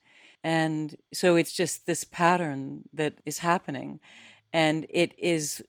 And so it's just this pattern that is happening. And it is